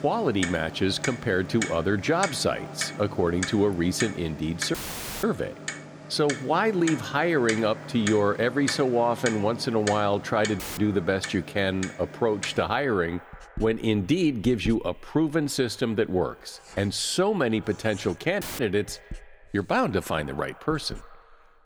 matches compared to other job sites, according to a recent Indeed survey. So, why leave hiring up to your every so often, once in a while, try to do the best you can approach to hiring when Indeed gives you a proven system that works and so many potential candidates, you're bound to find the right person?